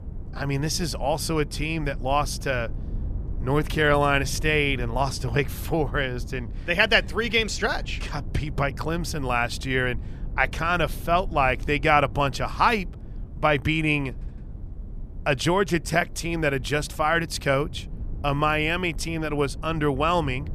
i mean this is also a team that lost to north carolina state and lost to wake forest and they had that three game stretch got beat by clemson last year and i kind of felt like they got a bunch of hype by beating a georgia tech team that had just fired its coach a miami team that was underwhelming